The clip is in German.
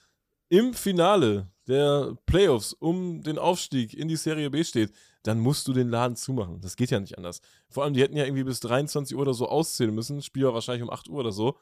im Finale der Playoffs um den Aufstieg in die Serie B steht? dann musst du den Laden zumachen. Das geht ja nicht anders. Vor allem, die hätten ja irgendwie bis 23 Uhr oder so auszählen müssen. Spiel wahrscheinlich um 8 Uhr oder so.